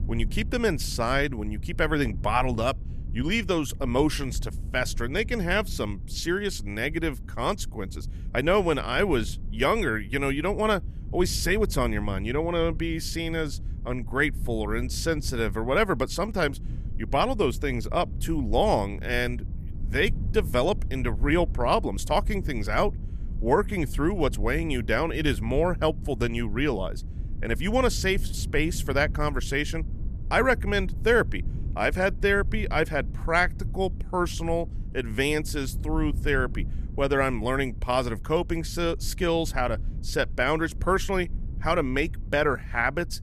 when you keep them inside, when you keep everything bottled up, you leave those emotions to fester and they can have some serious negative consequences. I know when I was younger, you know, you don't want to always say what's on your mind. You don't want to be seen as ungrateful or insensitive or whatever, but sometimes you bottle those things up too long and they develop into real problems. Talking things out. Working through what's weighing you down—it is more helpful than you realize. And if you want a safe space for that conversation, I recommend therapy. I've had therapy. I've had practical, personal advances through therapy. Whether I'm learning positive coping skills, how to set boundaries, personally, how to make better habits